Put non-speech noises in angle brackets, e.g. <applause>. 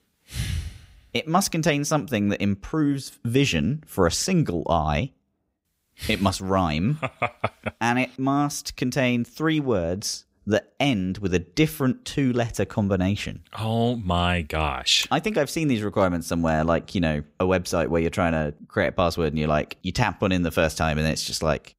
it must contain something that improves vision for a single eye, it must rhyme, <laughs> and it must contain three words that end with a different two-letter combination oh my gosh i think i've seen these requirements somewhere like you know a website where you're trying to create a password and you're like you tap one in the first time and it's just like